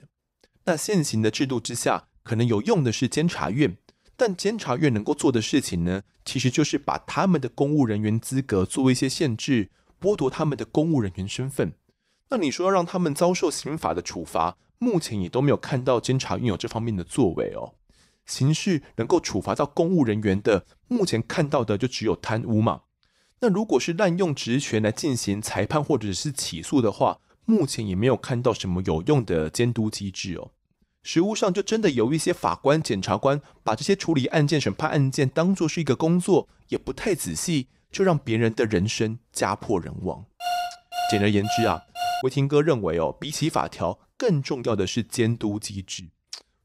。那现行的制度之下，可能有用的是监察院，但监察院能够做的事情呢，其实就是把他们的公务人员资格作为一些限制，剥夺他们的公务人员身份。那你说要让他们遭受刑法的处罚，目前也都没有看到监察拥有这方面的作为哦。刑事能够处罚到公务人员的，目前看到的就只有贪污嘛。那如果是滥用职权来进行裁判或者是起诉的话，目前也没有看到什么有用的监督机制哦。实务上就真的有一些法官、检察官把这些处理案件、审判案件当做是一个工作，也不太仔细，就让别人的人生家破人亡。简而言之啊。威听哥认为哦，比起法条，更重要的是监督机制